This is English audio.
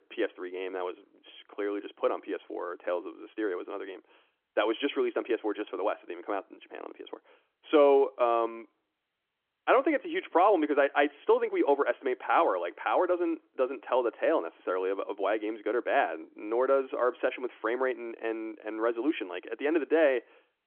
PS3 game that was clearly just put on PS4. Tales of Zestiria was another game. That was just released on PS4, just for the West. It didn't even come out in Japan on the PS4. So um, I don't think it's a huge problem because I, I still think we overestimate power. Like power doesn't, doesn't tell the tale necessarily of, of why a game's good or bad. Nor does our obsession with frame rate and, and and resolution. Like at the end of the day,